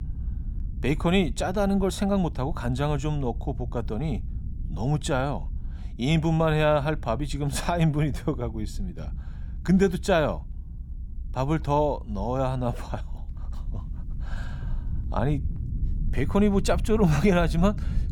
베이컨이 짜다는 걸 생각 못하고 간장을 좀 넣고 볶았더니 너무 짜요. 2인분만 해야 할 밥이 지금 4인분이 되어가고 있습니다. 근데도 짜요. 밥을 더 넣어야 하나 봐요. 아니 베이컨이 뭐 짭조름하긴 하지만